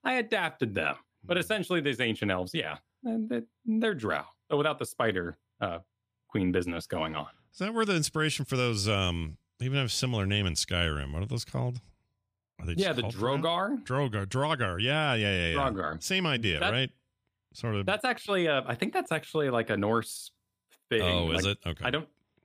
I adapted them. But essentially, these ancient elves, yeah, and they're, they're drow, but so without the spider uh, queen business going on. Is that where the inspiration for those, um, they even have a similar name in Skyrim? What are those called? Are they just yeah, called the Drogar? Drogar. Drogar. Drogar. Yeah, yeah, yeah. yeah. Drogar. Same idea, that, right? Sort of. That's actually, a, I think that's actually like a Norse thing. Oh, like, is it? Okay. I don't.